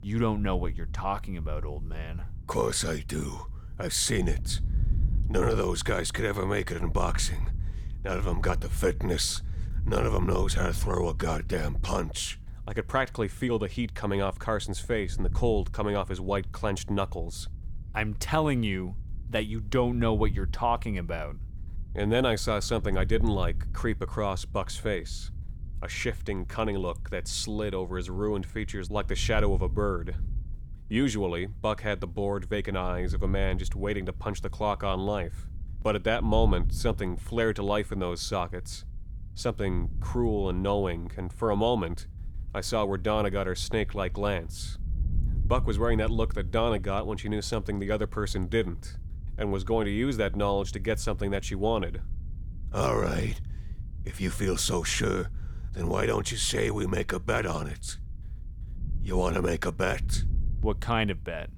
You don't know what you're talking about, old man. Course I do. I've seen it. None of those guys could ever make it in boxing. None of them got the fitness. None of them knows how to throw a goddamn punch. I could practically feel the heat coming off Carson's face and the cold coming off his white clenched knuckles. I'm telling you that you don't know what you're talking about. And then I saw something I didn't like creep across Buck's face a shifting, cunning look that slid over his ruined features like the shadow of a bird. Usually, Buck had the bored, vacant eyes of a man just waiting to punch the clock on life. But at that moment, something flared to life in those sockets. Something cruel and knowing, and for a moment, I saw where Donna got her snake like glance. Buck was wearing that look that Donna got when she knew something the other person didn't, and was going to use that knowledge to get something that she wanted. Alright, if you feel so sure, then why don't you say we make a bet on it? You want to make a bet? What kind of bet?